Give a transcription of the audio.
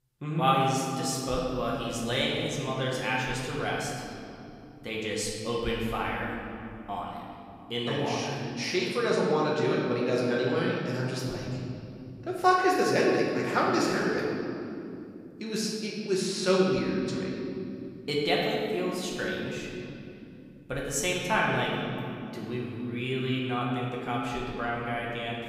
mm-hmm. while he's dispo while he's laying his mother's ashes to rest, they just open fire on him in the and water. Sh- Schaefer doesn't want to do it, but he does it anyway, and I'm just like, the fuck is this ending? Like, how did this happen? It was it was so weird to me. It definitely feels strange, but at the same time, like, do we really not think the cops shoot the brown guy at the end